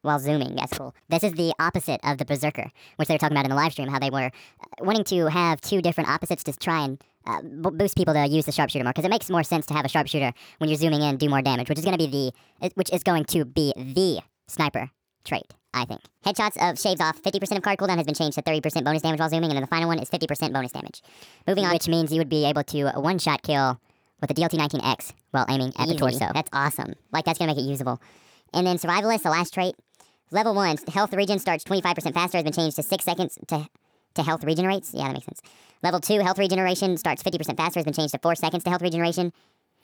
while zooming. That's cool. This is the opposite of the berserker, which they were talking about in the live stream. How they were wanting to have two different opposites to try and. Uh, b- boost people to use the sharpshooter more because it makes more sense to have a sharpshooter when you're zooming in, do more damage, which is going to be the, which is going to be the sniper trait, I think. Headshots of shaves off. 50% of card cooldown has been changed to 30% bonus damage while zooming, and then the final one is 50% bonus damage. Moving on, which means you would be able to one shot kill with the DLT 19x. While aiming at Easy. the torso, that's awesome. Like that's gonna make it usable. And then survivalist, the last trait, level one health regen starts twenty five percent faster has been changed to six seconds to to health regenerates. Yeah, that makes sense. Level two health regeneration starts fifty percent faster has been changed to four seconds to health regeneration,